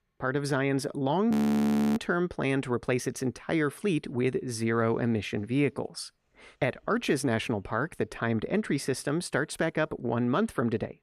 part of Zion's long-term plan to replace its entire fleet with zero emission vehicles. At Arches National Park, the timed entry system starts back up one month from today,